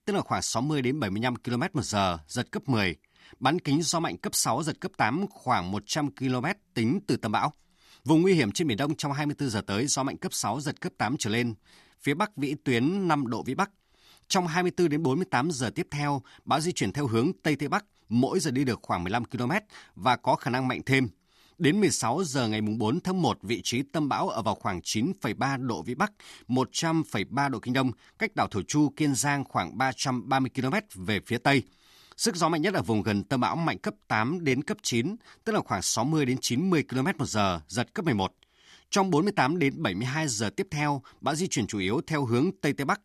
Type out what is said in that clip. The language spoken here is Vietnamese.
tức là khoảng 60 đến 75 km một giờ, giật cấp 10 bán kính gió mạnh cấp 6 giật cấp 8 khoảng 100 km tính từ tâm bão. Vùng nguy hiểm trên biển Đông trong 24 giờ tới do mạnh cấp 6 giật cấp 8 trở lên, phía Bắc vĩ tuyến 5 độ vĩ Bắc. Trong 24 đến 48 giờ tiếp theo, bão di chuyển theo hướng Tây Tây Bắc, mỗi giờ đi được khoảng 15 km và có khả năng mạnh thêm. Đến 16 giờ ngày 4 tháng 1, vị trí tâm bão ở vào khoảng 9,3 độ Vĩ Bắc, 100,3 độ Kinh Đông, cách đảo Thổ Chu, Kiên Giang khoảng 330 km về phía Tây. Sức gió mạnh nhất ở vùng gần tâm bão mạnh cấp 8 đến cấp 9, tức là khoảng 60 đến 90 km/h, giật cấp 11. Trong 48 đến 72 giờ tiếp theo, bão di chuyển chủ yếu theo hướng Tây Tây Bắc,